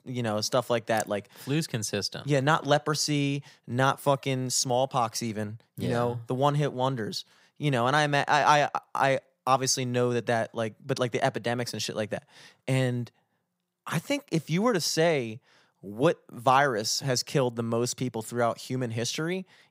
you know stuff like that like flu's consistent yeah not leprosy not fucking smallpox even you yeah. know the one hit wonders you know and I, I i i obviously know that that like but like the epidemics and shit like that and i think if you were to say what virus has killed the most people throughout human history?